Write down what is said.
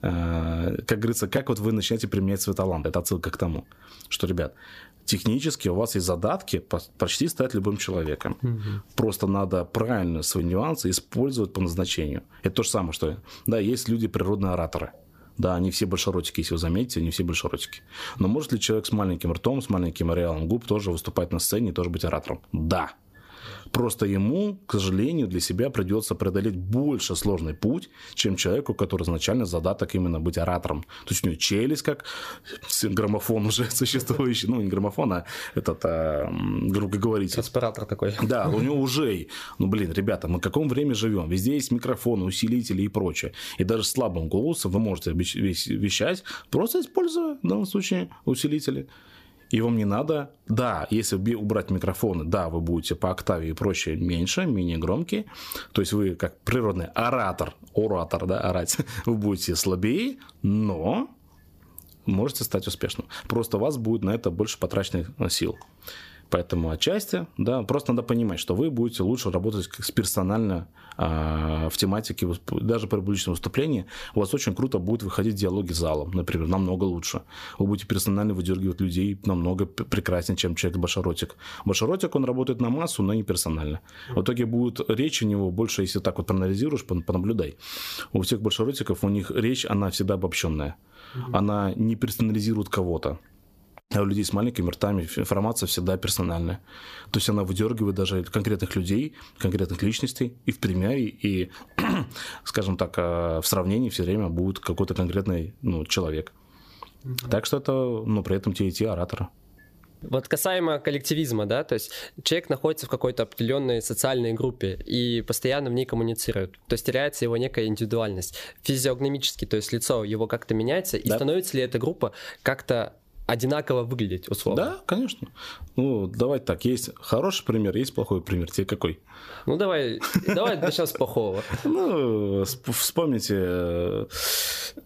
как говорится, как вот вы начинаете применять свой талант, это отсылка к тому, что, ребят, Технически у вас есть задатки почти стать любым человеком. Угу. Просто надо правильно свои нюансы использовать по назначению. Это то же самое, что да, есть люди природные ораторы. Да, они все большоротики, если вы заметите, они все большоротики. Но может ли человек с маленьким ртом, с маленьким ареалом губ тоже выступать на сцене и тоже быть оратором? Да. Просто ему, к сожалению, для себя придется преодолеть больше сложный путь, чем человеку, который изначально задаток именно быть оратором. То есть у него челюсть как граммофон уже существующий. Ну, не граммофон, а этот, грубо говоря. Транспиратор такой. Да, у него уже. Ну, блин, ребята, мы в каком время живем? Везде есть микрофоны, усилители и прочее. И даже слабым голосом вы можете вещать, просто используя в данном случае усилители. И вам не надо... Да, если убрать микрофоны, да, вы будете по октаве и проще меньше, менее громкие. То есть вы как природный оратор, оратор, да, орать, вы будете слабее, но можете стать успешным. Просто у вас будет на это больше потраченных сил. Поэтому отчасти, да, просто надо понимать, что вы будете лучше работать с персонально в тематике, даже при публичном выступлении, у вас очень круто будет выходить диалоги с залом, например, намного лучше. Вы будете персонально выдергивать людей намного прекраснее, чем человек Башаротик. Башаротик, он работает на массу, но не персонально. В итоге будет речь у него больше, если так вот проанализируешь, понаблюдай, понаблюдай. У всех Башаротиков, у них речь, она всегда обобщенная. Она не персонализирует кого-то. А у людей с маленькими ртами информация всегда персональная. То есть она выдергивает даже конкретных людей, конкретных личностей, и в примере, и, скажем так, в сравнении все время будет какой-то конкретный ну, человек. Mm-hmm. Так что это но при этом те и те ораторы. Вот касаемо коллективизма, да, то есть человек находится в какой-то определенной социальной группе и постоянно в ней коммуницирует. То есть теряется его некая индивидуальность. Физиогномически, то есть, лицо его как-то меняется, да. и становится ли эта группа как-то одинаково выглядеть, условно. Да, конечно. Ну давайте так. Есть хороший пример, есть плохой пример. Тебе какой? Ну давай, давай сейчас <с плохого. Ну вспомните,